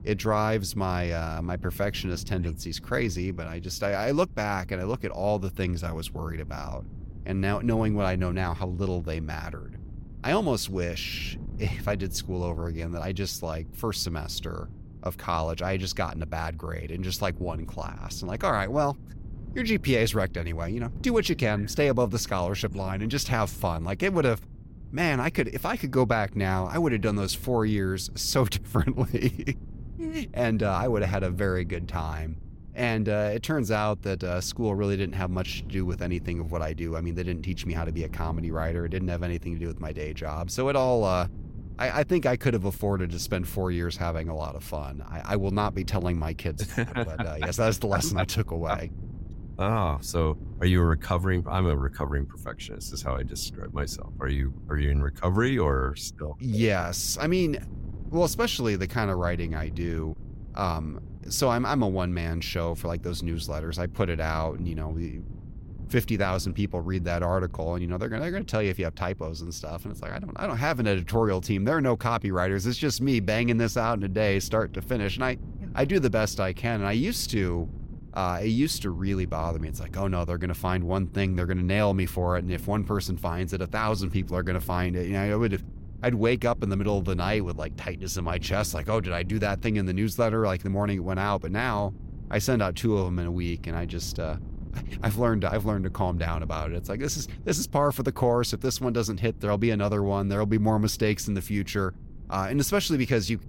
it drives my uh, my perfectionist tendencies crazy. But I just I, I look back and I look at all the things I was worried about, and now knowing what I know now, how little they mattered. I almost wish if I did school over again that I just like first semester of college I had just gotten a bad grade in just like one class, and like all right, well. Your GPA is wrecked anyway. You know, do what you can, stay above the scholarship line and just have fun. Like it would have, man, I could, if I could go back now, I would have done those four years so differently and uh, I would have had a very good time. And uh, it turns out that uh, school really didn't have much to do with anything of what I do. I mean, they didn't teach me how to be a comedy writer, it didn't have anything to do with my day job. So it all, uh, I, I think I could have afforded to spend four years having a lot of fun. I, I will not be telling my kids that, but uh, yes, that's the lesson I took away. Ah, oh, so are you a recovering I'm a recovering perfectionist? is how I describe myself are you Are you in recovery or still? Yes, I mean, well, especially the kind of writing I do um so i'm I'm a one man show for like those newsletters. I put it out, and you know we, fifty thousand people read that article, and you know they're gonna they're gonna tell you if you have typos and stuff and it's like i don't I don't have an editorial team. there are no copywriters. It's just me banging this out in a day, start to finish and i yeah. I do the best I can, and I used to. Uh, It used to really bother me. It's like, oh no, they're gonna find one thing, they're gonna nail me for it. And if one person finds it, a thousand people are gonna find it. You know, I would, I'd wake up in the middle of the night with like tightness in my chest, like, oh, did I do that thing in the newsletter? Like the morning it went out. But now I send out two of them in a week, and I just, uh, I, I've learned, I've learned to calm down about it. It's like this is this is par for the course. If this one doesn't hit, there'll be another one. There'll be more mistakes in the future, Uh, and especially because you